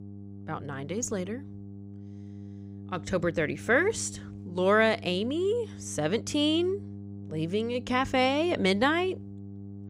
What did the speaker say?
about nine days later, October thirty first. Laura Amy, seventeen, leaving a cafe at midnight.